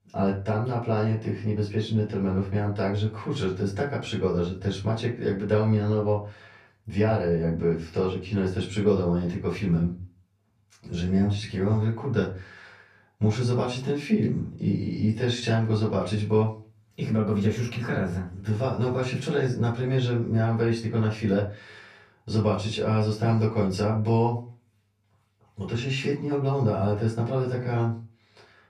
Ale tam na planie tych niebezpiecznych termenów miałem tak, że kurczę, że to jest taka przygoda, że też Maciek jakby dał mi na nowo wiarę, jakby w to, że kino jest też przygodą, a nie tylko filmem. Że miałem coś takiego, mówię kurde, muszę zobaczyć ten film. I, i, I też chciałem go zobaczyć, bo. I chyba go widziałeś już kilka razy. Dwa. No właśnie wczoraj na premierze miałem wejść tylko na chwilę, zobaczyć, a zostałem do końca, bo. No to się świetnie ogląda, ale to jest naprawdę taka,